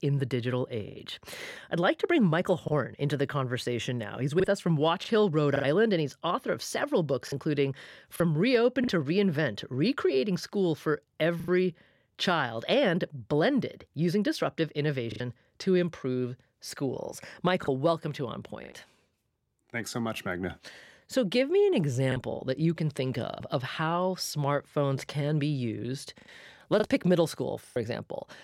in the Digital Age. I'd like to bring Michael Horn into the conversation now. He's with us from Watch Hill, Rhode Island, and he's author of several books, including From Reopen to Reinvent Recreating School for Every Child, and Blended Using Disruptive Innovation to Improve schools. Michael, welcome to On Point. Thanks so much, Magna. So give me an example that you can think of of how smartphones can be used. Let's pick middle school, for example,